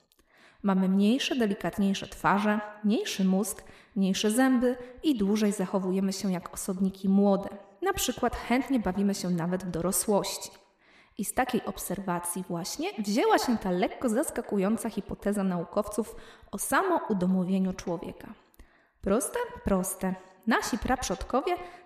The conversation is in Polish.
Mamy mniejsze, delikatniejsze twarze, mniejszy mózg, mniejsze zęby i dłużej zachowujemy się jak osobniki młode. Na przykład chętnie bawimy się nawet w dorosłości. I z takiej obserwacji właśnie wzięła się ta lekko zaskakująca hipoteza naukowców o samoudomowieniu człowieka. Proste? Proste. Nasi praprzodkowie